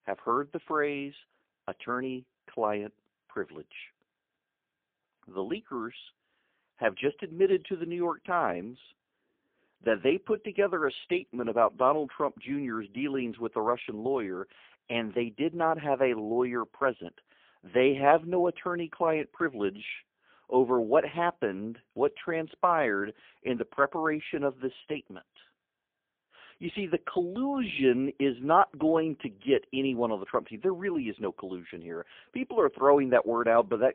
have heard the phrase attorney client privilege. The leakers. Have just admitted to the New York Times that they put together a statement about Donald Trump Jr.'s dealings with the Russian lawyer and they did not have a lawyer present. They have no attorney client privilege over what happened, what transpired in the preparation of this statement. You see, the collusion is not going to get anyone on the Trump team. There really is no collusion here. People are throwing that word out, but